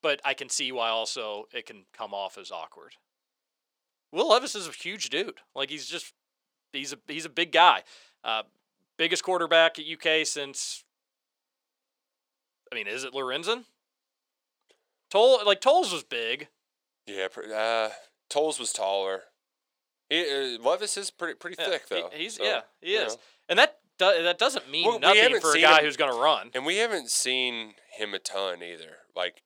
but i can see why also it can come off as awkward will levis is a huge dude like he's just he's a he's a big guy uh biggest quarterback at uk since i mean is it lorenzen toll like toll's was big yeah uh tolls was taller he, uh, levis is pretty pretty yeah, thick he, though he's so, yeah he is know. and that do- that doesn't mean well, nothing for a guy him. who's going to run, and we haven't seen him a ton either. Like,